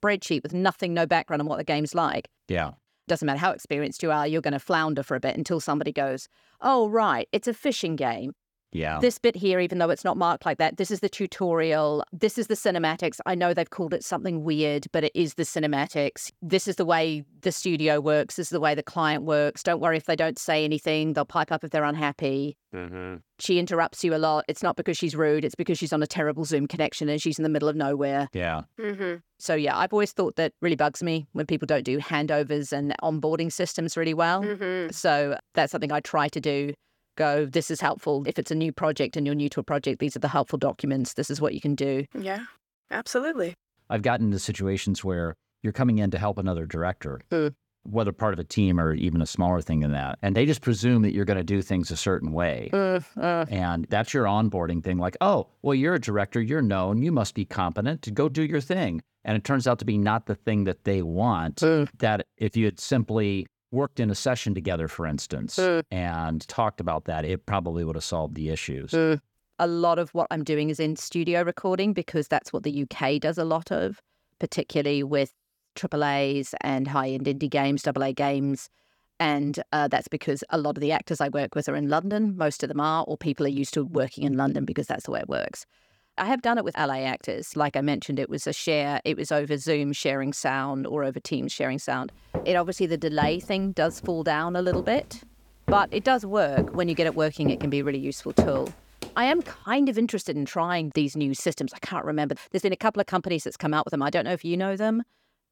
with nothing, no background on what the game's like. Yeah. Doesn't matter how experienced you are, you're going to flounder for a bit until somebody goes, oh, right, it's a fishing game yeah this bit here even though it's not marked like that this is the tutorial this is the cinematics i know they've called it something weird but it is the cinematics this is the way the studio works this is the way the client works don't worry if they don't say anything they'll pipe up if they're unhappy mm-hmm. she interrupts you a lot it's not because she's rude it's because she's on a terrible zoom connection and she's in the middle of nowhere yeah mm-hmm. so yeah i've always thought that really bugs me when people don't do handovers and onboarding systems really well mm-hmm. so that's something i try to do Go, this is helpful. If it's a new project and you're new to a project, these are the helpful documents. This is what you can do. Yeah, absolutely. I've gotten into situations where you're coming in to help another director, mm. whether part of a team or even a smaller thing than that, and they just presume that you're going to do things a certain way. Mm. Uh. And that's your onboarding thing like, oh, well, you're a director, you're known, you must be competent to go do your thing. And it turns out to be not the thing that they want, mm. that if you had simply Worked in a session together, for instance, Mm. and talked about that, it probably would have solved the issues. Mm. A lot of what I'm doing is in studio recording because that's what the UK does a lot of, particularly with AAAs and high end indie games, AA games. And uh, that's because a lot of the actors I work with are in London, most of them are, or people are used to working in London because that's the way it works. I have done it with LA actors. Like I mentioned, it was a share, it was over Zoom sharing sound or over Teams sharing sound. It obviously the delay thing does fall down a little bit. But it does work. When you get it working, it can be a really useful tool. I am kind of interested in trying these new systems. I can't remember. There's been a couple of companies that's come out with them. I don't know if you know them,